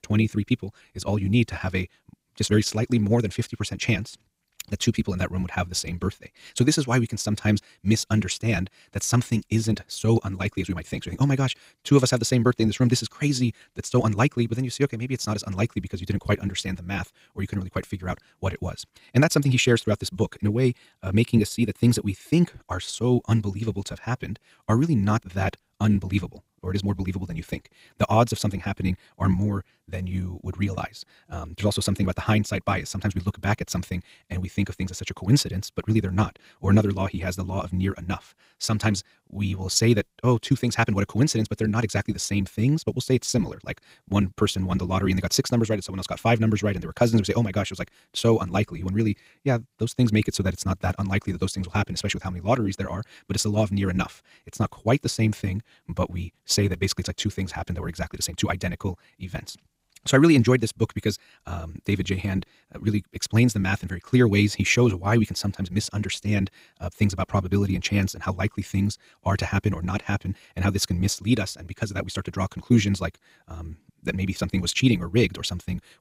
23 people is all you need to have a just very slightly more than 50% chance that two people in that room would have the same birthday. So, this is why we can sometimes misunderstand that something isn't so unlikely as we might think. So, you think, oh my gosh, two of us have the same birthday in this room. This is crazy that's so unlikely. But then you see, okay, maybe it's not as unlikely because you didn't quite understand the math or you couldn't really quite figure out what it was. And that's something he shares throughout this book. In a way, uh, making us see that things that we think are so unbelievable to have happened are really not that unbelievable, or it is more believable than you think. The odds of something happening are more than you would realize. Um, there's also something about the hindsight bias. Sometimes we look back at something and we think of things as such a coincidence, but really they're not. Or another law he has, the law of near enough. Sometimes we will say that. Oh, two things happened. What a coincidence. But they're not exactly the same things. But we'll say it's similar. Like one person won the lottery and they got six numbers right, and someone else got five numbers right, and they were cousins. We say, oh my gosh, it was like so unlikely. When really, yeah, those things make it so that it's not that unlikely that those things will happen, especially with how many lotteries there are. But it's the law of near enough. It's not quite the same thing, but we. Say that basically it's like two things happened that were exactly the same, two identical events. So I really enjoyed this book because um, David J Hand really explains the math in very clear ways. He shows why we can sometimes misunderstand uh, things about probability and chance, and how likely things are to happen or not happen, and how this can mislead us. And because of that, we start to draw conclusions like. Um, that maybe something was cheating or rigged or something